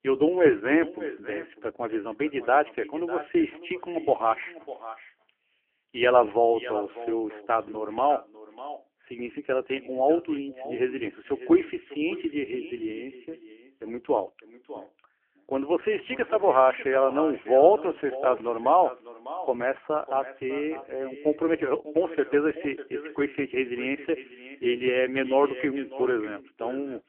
E eu dou um exemplo, Bess, pra, com uma visão bem didática, é quando você estica uma borracha. E ela volta ao seu estado normal significa que ela tem um alto índice de resiliência. O seu coeficiente de resiliência é muito alto. Né? Quando você estica essa borracha, e ela não volta ao seu estado normal, começa a ter é, um comprometimento. Com certeza esse esse coeficiente de resiliência ele é menor do que um, por exemplo. Então